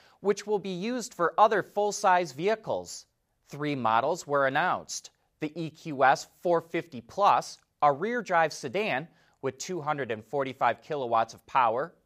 which will be used for other full size vehicles. Three models were announced the EQS 450 Plus, a rear drive sedan with 245 kilowatts of power